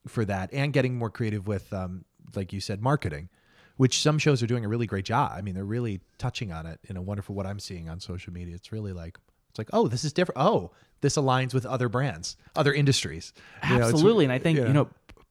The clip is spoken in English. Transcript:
for that, and getting more creative with, um, like you said, marketing, which some shows are doing a really great job. I mean, they're really touching on it in a wonderful. What I'm seeing on social media, it's really like, it's like, oh, this is different. Oh, this aligns with other brands, other industries. You Absolutely, know, and I think yeah. you know,